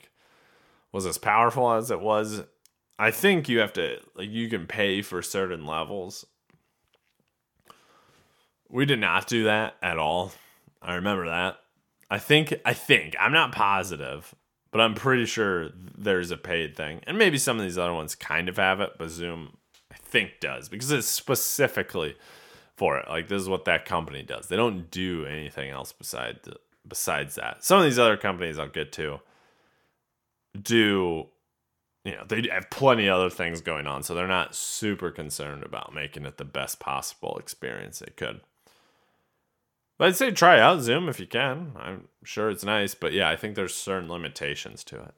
was as powerful as it was. I think you have to, like, you can pay for certain levels. We did not do that at all. I remember that. I think, I think, I'm not positive, but I'm pretty sure there's a paid thing. And maybe some of these other ones kind of have it, but Zoom, I think, does because it's specifically for it. Like, this is what that company does. They don't do anything else besides, besides that. Some of these other companies I'll get to do. You know, they have plenty of other things going on, so they're not super concerned about making it the best possible experience they could. But I'd say try out Zoom if you can. I'm sure it's nice, but yeah, I think there's certain limitations to it.